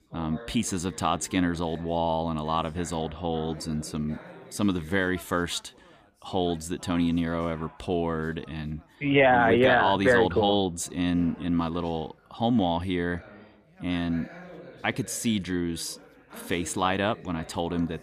um, pieces of todd skinner's old wall and a lot of his old holds and some some of the very first Holds that Tony and Nero ever poured, and yeah, and yeah, got all these old cool. holds in in my little home wall here, and I could see Drew's face light up when I told him that